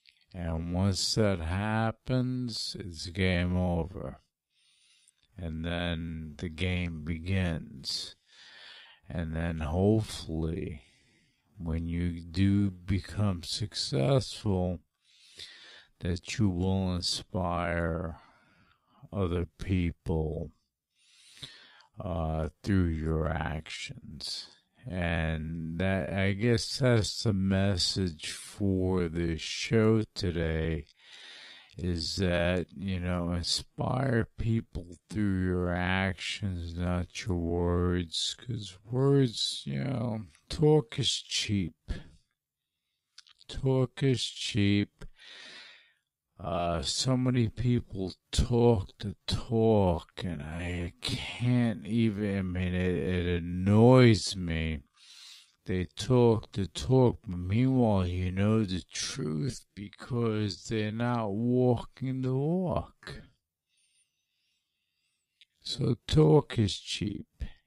and once that happens it's game over and then the game begins and then hopefully when you do become successful that you will inspire other people uh, through your actions and that, i guess that's the message for this show today is that you know inspire people through your actions not your words because words you know talk is cheap talk is cheap uh, so many people talk to talk and I can't even I mean it, it annoys me. they talk to the talk, but meanwhile, you know the truth because they're not walking the walk. So talk is cheap,